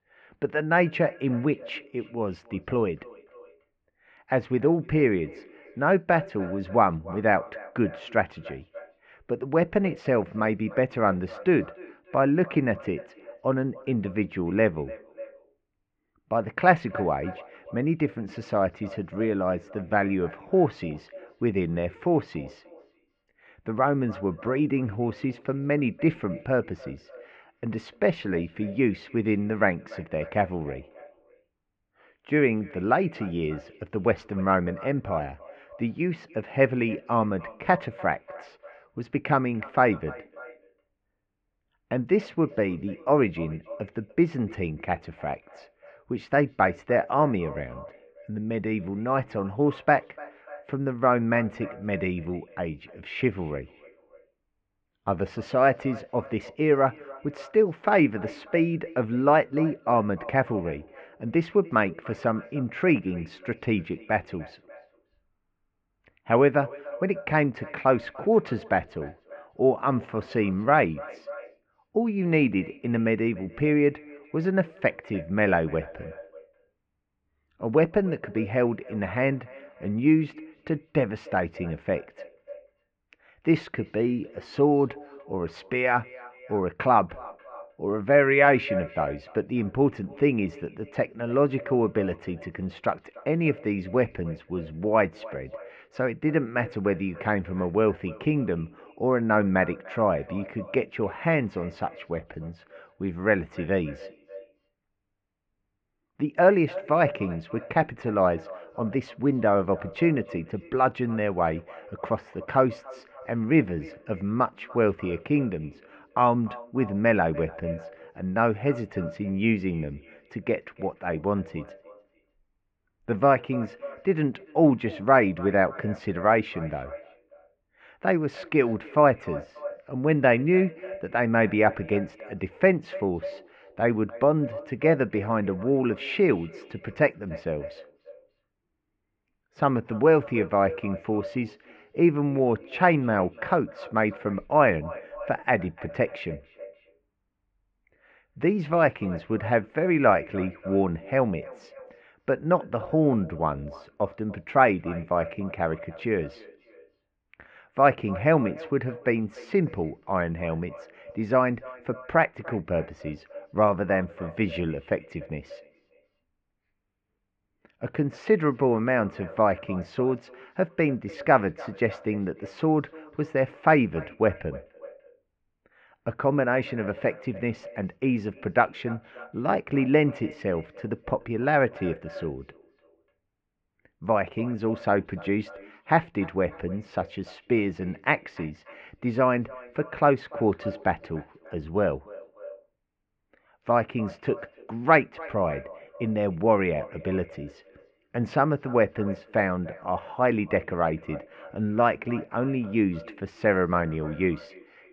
but the nature in which it was deployed. As with all periods, no battle was won without good strategy, but the weapon itself may be better understood by looking at it on an individual level. By the Classical Age, many different societies had realised the value of horses within their forces. The Romans were breeding horses for many different purposes and especially for use within the ranks of their cavalry. During the later years of the Western Roman Empire, the use of heavily armored cataphracts was becoming favored. And this would be the origin of the Byzantine cataphracts, which they based their army around, and the medieval knight on horseback. From the Romantic medieval age of chivalry. Other societies of this era would still favour the speed of lightly armoured cavalry, and this would make for some intriguing strategic battles. However, when it came to close quarters battle or unforeseen raids, all you needed in the medieval period was an effective mellow weapon. A weapon that could be held in the hand and used a devastating effect this could be a sword or a spear or a club or a variation of those but the important thing is that the technological ability to construct any of these weapons was widespread so it didn't matter whether you came from a wealthy kingdom or a nomadic tribe you could get your hands on such weapons with relative ease the earliest Vikings would capitalize on this window of opportunity to bludgeon their way across the coasts and rivers of much wealthier kingdoms, armed with melee weapons and no hesitance in using them to get what they wanted. The Vikings didn't all just raid without consideration, though. They were skilled fighters, and when they knew that they may be up against a defense force. They would bond together behind a wall of shields to protect themselves. Some of the wealthier Viking forces even wore chainmail coats made from iron for added protection. These Vikings would have very likely worn helmets, but not the horned ones often portrayed in Viking caricatures. Viking helmets would have been simple iron helmets designed for practical purposes. Rather than for visual effectiveness. A considerable amount of Viking swords have been discovered suggesting that the sword was their favoured weapon. A combination of effectiveness and ease of production likely lent itself to the popularity of the sword. Vikings also produced hafted weapons such as spears and axes designed for close quarters battle as well. Vikings took great pride in their warrior abilities, and some of the weapons found are highly decorated and likely only used for ceremonial use,